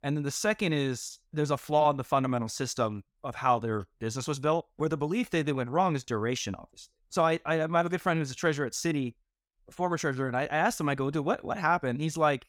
And then the second is there's a flaw in the fundamental system of how their business was built. Where the belief they, they went wrong is duration, obviously. So I, I have a good friend who's a treasurer at City, former treasurer, and I, I asked him, I go, dude, what what happened? And he's like,